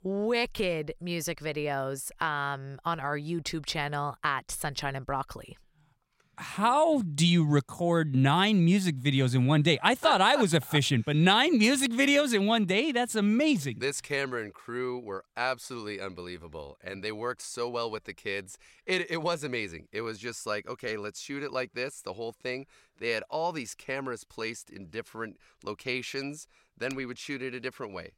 wicked music videos um, on our YouTube channel at Sunshine and Broccoli. How do you record nine music videos in one day? I thought I was efficient, but nine music videos in one day? That's amazing. This camera and crew were absolutely unbelievable and they worked so well with the kids. It it was amazing. It was just like, okay, let's shoot it like this, the whole thing. They had all these cameras placed in different locations. Then we would shoot it a different way.